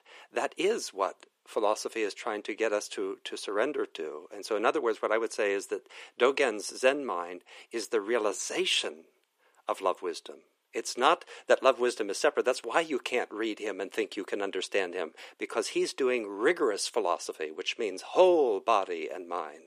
that is what philosophy is trying to get us to to surrender to. And so, in other words, what I would say is that Dogen's Zen mind is the realization of love wisdom. It's not that love wisdom is separate. That's why you can't read him and think you can understand him, because he's doing rigorous philosophy, which means whole body and